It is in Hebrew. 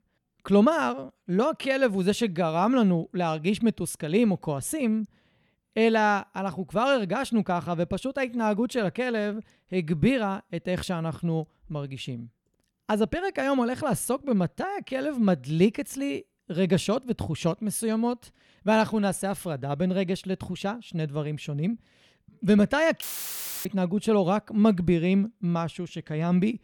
כלומר, לא הכלב הוא זה שגרם לנו להרגיש מתוסכלים או כועסים, אלא אנחנו כבר הרגשנו ככה, ופשוט ההתנהגות של הכלב הגבירה את איך שאנחנו מרגישים. אז הפרק היום הולך לעסוק במתי הכלב מדליק אצלי רגשות ותחושות מסוימות, ואנחנו נעשה הפרדה בין רגש לתחושה, שני דברים שונים, ומתי הכלב ההתנהגות שלו רק מגבירים משהו שקיים בי,